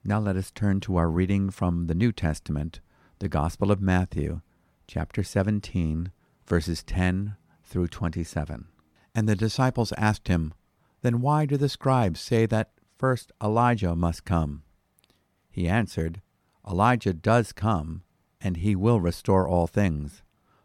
Now let us turn to our reading from the New Testament, the Gospel of Matthew, chapter 17, verses 10 through 27. And the disciples asked him, Then why do the scribes say that first Elijah must come? He answered, Elijah does come, and he will restore all things.